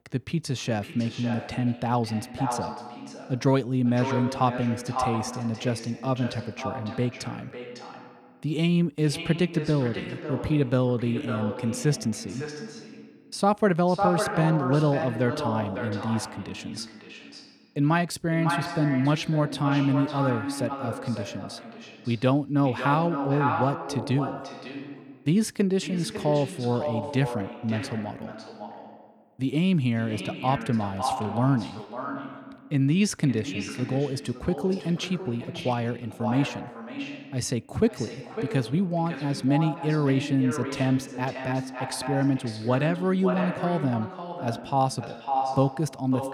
the pizza chef making the 10,000th pizza. Adroitly measuring toppings to taste and adjusting oven temperature and bake time. The aim is predictability, repeatability, and consistency. Software developers spend little of their time in these conditions. In my experience, we spend much more time in the other set of conditions. We don't know how or what to do. These conditions call for a different mental model. The aim here is to optimize for learning. In these conditions, the goal is to quickly and cheaply acquire information. I say quickly because we want as many iterations, attempts, at bats, experiments, whatever you want to call them, as possible, focused on the